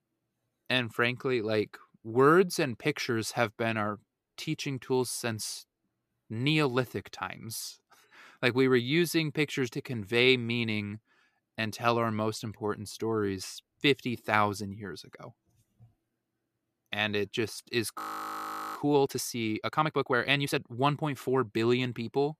And frankly, like, Words and pictures have been our teaching tools since Neolithic times. Like, we were using pictures to convey meaning and tell our most important stories 50,000 years ago. And it just is cool to see a comic book where, and you said 1.4 billion people